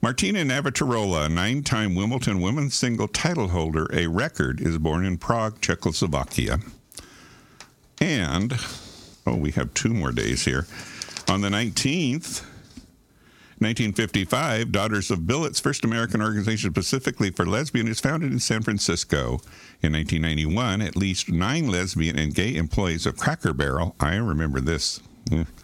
martina navratilova, nine-time wimbledon women's single title holder, a record, is born in prague, czechoslovakia. and, oh, we have two more days here on the 19th, 1955, daughters of billet's first american organization specifically for lesbian is founded in san francisco. in 1991, at least nine lesbian and gay employees of cracker barrel, i remember this, eh,